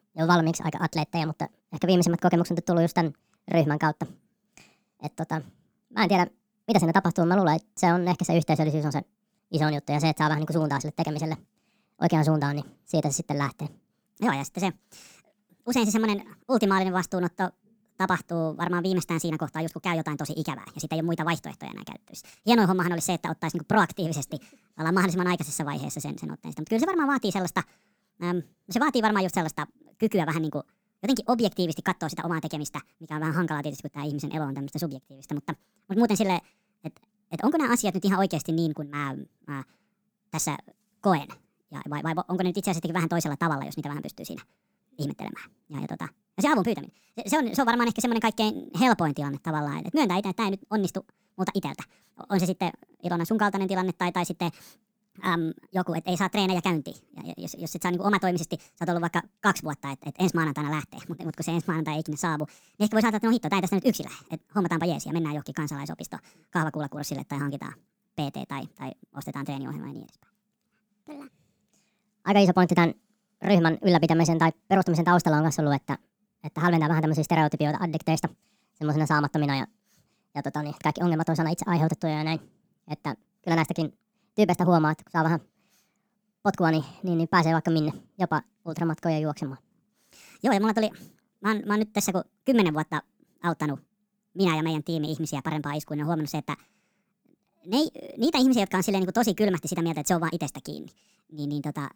jo valmiiksi aika atleetteja, mutta Ehkä viimeisimmät kokemukset on tullut just tämän ryhmän kautta. Et tota, mä en tiedä, mitä siinä tapahtuu. Mä luulen, että se on ehkä se yhteisöllisyys on se iso juttu. Ja se, että saa vähän niin kuin suuntaa sille tekemiselle oikeaan suuntaan, niin siitä se sitten lähtee. Joo, ja sitten se usein se semmoinen ultimaalinen vastuunotto tapahtuu varmaan viimeistään siinä kohtaa, just kun käy jotain tosi ikävää ja sitten ei ole muita vaihtoehtoja enää käyttöissä. Hienoin hommahan olisi se, että ottaisi niinku proaktiivisesti ollaan mahdollisimman aikaisessa vaiheessa sen, sen otteen sitä. Mutta kyllä se varmaan vaatii sellaista, ähm, se vaatii varmaan just sellaista kykyä vähän niinku jotenkin objektiivisesti katsoa sitä omaa tekemistä, mikä on vähän hankalaa tietysti, kun tämä ihmisen elo on tämmöistä subjektiivista. Mutta, mut muuten sille, että että onko nämä asiat nyt ihan oikeasti niin kuin mä, mä, tässä koen, ja vai, vai, onko ne nyt itse asiassa vähän toisella tavalla, jos niitä vähän pystyy siinä ihmettelemään. Ja, ja, tota, ja se avun pyytäminen. Se, se on, se on varmaan ehkä semmoinen kaikkein helpoin tilanne tavallaan, että myöntää itse, että tämä ei nyt onnistu muuta iteltä. On se sitten Ilona sun kaltainen tilanne tai, tai sitten äm, joku, että ei saa treenejä käyntiin. Ja jos jos sit saa niinku oma-toimisesti olet ollut vaikka kaksi vuotta, että et ensi maanantaina lähtee, mutta mut kun se ensi maanantai ei ikinä saavu, niin ehkä voi ajatella, että no hitto, tämä ei tästä nyt että Hommataanpa jeesia, ja mennään johonkin kansalaisopisto-kahvakuulakurssille tai hankitaan PT tai, tai ostetaan treeniohjelma ja niin edespäin. Kyllä. Aika iso pointti tämän ryhmän ylläpitämisen tai perustamisen taustalla on myös ollut, että että halventaa vähän tämmöisiä stereotypioita addikteista semmoisena saamattomina ja, ja tota niin, kaikki ongelmat on aina itse aiheutettuja ja näin. Että kyllä näistäkin tyypeistä huomaa, että kun saa vähän potkua, niin, niin, niin pääsee vaikka minne jopa ultramatkoja juoksemaan. Joo, ja mulla tuli, mä, oon, mä oon nyt tässä kun kymmenen vuotta auttanut minä ja meidän tiimi ihmisiä parempaa iskuun, niin on huomannut se, että ei, niitä ihmisiä, jotka on silleen niin kuin tosi kylmästi sitä mieltä, että se on vaan itsestä kiinni, niin, niin tota,